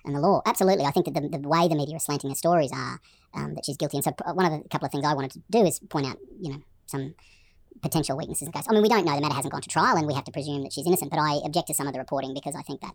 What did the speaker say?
and the law. Absolutely. I think that the, the way the media are slanting their stories are um, that she's guilty. And so, one of the couple of things I wanted to do is point out, you know, some. Potential weaknesses in the case. I mean, we don't know. The matter hasn't gone to trial, and we have to presume that she's innocent. But I object to some of the reporting because I think that